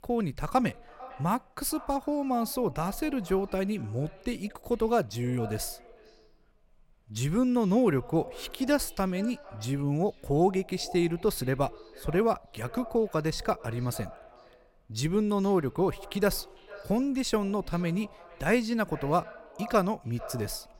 高に高めママックススパフォーマンスを出せる状態に持っていくことが重要です自分の能力を引き出すために自分を攻撃しているとすればそれは逆効果でしかありません自分の能力を引き出すコンディションのために大事なことは以下の3つです